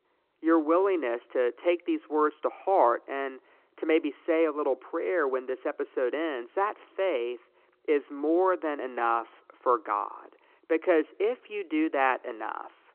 your willingness to take these words to heart and to maybe say a little prayer when this episode ends, that faith is more than enough for God. Because if you do that enough,